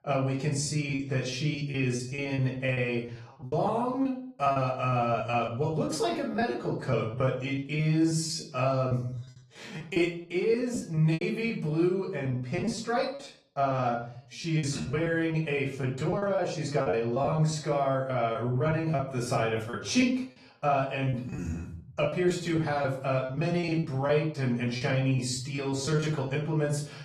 Uh, we can see that she is in a long uh, uh, uh, what looks like a medical coat, but it is um, it is navy blue and pinstriped uh she's hmm. wearing a fedora she's got a long scar uh running up the side of her cheek uh and mm-hmm. appears to have uh many bright and and shiny steel surgical implements